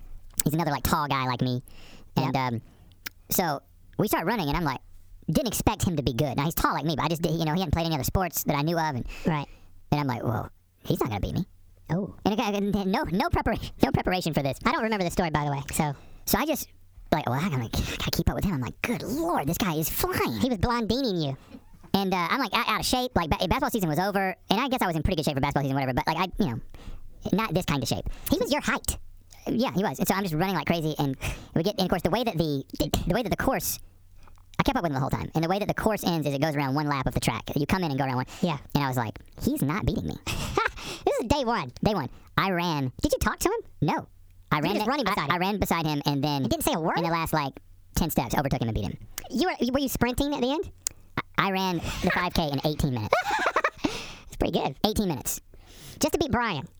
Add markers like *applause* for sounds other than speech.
He's another like tall guy like me, and yep. um, so we start running, and I'm like, didn't expect him to be good. Now he's tall like me, but I just you know he hadn't played any other sports that I knew of, and right, and I'm like, whoa, he's not gonna beat me. Oh, and, got, and no, no preparation, no preparation for this. I don't remember this story, by the way. So, so I just. Like well, I'm like I gotta keep up with him. I'm like, good lord, this guy is flying. He was blondining you, and uh I'm like out, out of shape. Like ba- basketball season was over, and I guess I was in pretty good shape for basketball season, whatever. But like I, you know, not this kind of shape. He so, was your height. Yeah, he was, and so I'm just running like crazy, and *laughs* we get, and of course, the way that the *laughs* the way that the course. I kept up with him the whole time, and the way that the course ends is it goes around one lap of the track. You come in and go around one, yeah. And I was like, "He's not beating me." *laughs* this is day one. Day one, I ran. Did you talk to him? No, I you ran. Were just next, running beside. I, him. I ran beside him, and then it didn't say a word in the last like ten steps. Overtook him and beat him. You were were you sprinting at the end? I, I ran the five *laughs* k in eighteen minutes. *laughs* pretty good 18 minutes just to beat Brian